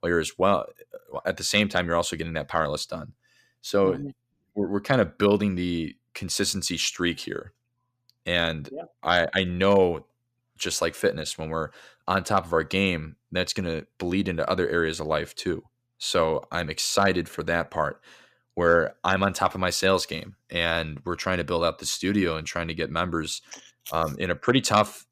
you're as well at the same time you're also getting that powerless done so mm-hmm. we're, we're kind of building the consistency streak here and yeah. I, I know just like fitness when we're on top of our game that's going to bleed into other areas of life too so i'm excited for that part where i'm on top of my sales game and we're trying to build out the studio and trying to get members um in a pretty tough